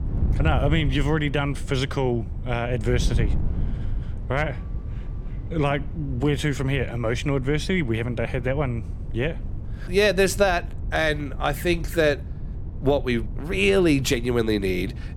I know. I mean, you've already done physical uh, adversity, right? Like, where to from here? Emotional adversity? We haven't had that one yeah. Yeah, there's that, and I think that... What we really genuinely need